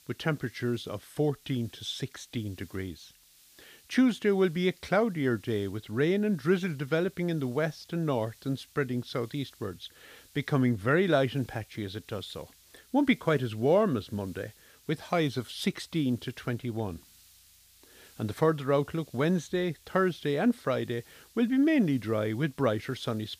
with temperatures of 14 to 16 degrees. Tuesday will be a cloudier day, with rain and drizzle developing in the west and north and spreading southeastwards, becoming very light and patchy as it does so won't be quite as warm as monday with highs of 16 to 21 and the further outlook wednesday thursday and friday will be mainly dry with brighter sunny